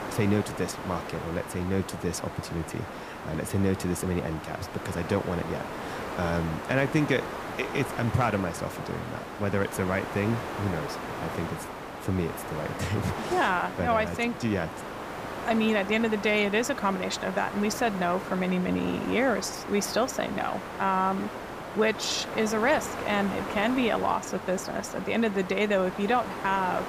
say no to this market, or let's say no to this opportunity, uh, let's say no to this many end caps because I don't want it yet. Um, and I think it, it, it's—I'm proud of myself for doing that. Whether it's the right thing, who knows? I think it's for me, it's the right thing. Yeah. But, no, uh, I think. Yeah. I mean, at the end of the day, it is a combination of that, and we said no for many, many years. We still say no. Um, which is a risk, and it can be a loss of business. At the end of the day, though, if you don't have